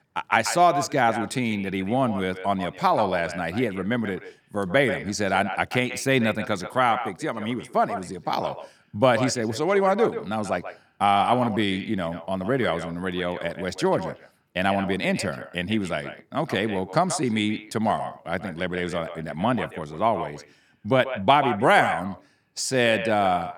I saw this guy's routine that he won with on the Apollo last night. He had remembered it verbatim. He said, "I, I can't say nothing because the crowd picked him." I mean, he was funny. It was the Apollo, but he said, "Well, so what do you want to do?" And I was like, uh, "I want to be, you know, on the radio." I was in the radio at West Georgia, and I want to be an intern. And he was like, "Okay, well, come see me tomorrow." I think Labor Day was on that Monday, of course, as always. But Bobby Brown said, uh,